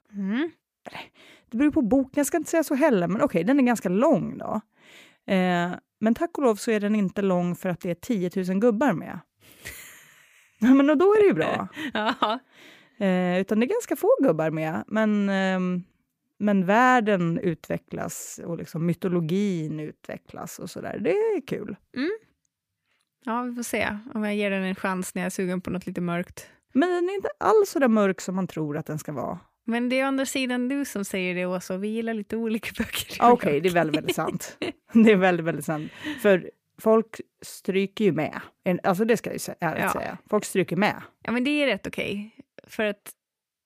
Mm. Det beror på boken, jag ska inte säga så heller, men okej, okay, den är ganska lång då. Eh, men tack och lov så är den inte lång för att det är 10 000 gubbar med. men då är det ju bra. Eh, utan det är ganska få gubbar med, men, eh, men världen utvecklas och liksom mytologin utvecklas och så där. Det är kul. Mm. Ja, vi får se om jag ger den en chans när jag är sugen på något lite mörkt. Men den är inte alls så där mörk som man tror att den ska vara. Men det är å andra sidan du som säger det, Åsa, och vi gillar lite olika böcker. Okej, okay, det är väldigt, väldigt sant. Det är väldigt, väldigt sant. För folk stryker ju med. Alltså det ska jag ärligt säga. Ja. Folk stryker med. Ja, men det är rätt okej. Okay. För att,